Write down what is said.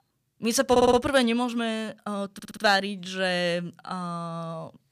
my sa poprvé nemôžeme uh, tváriť, že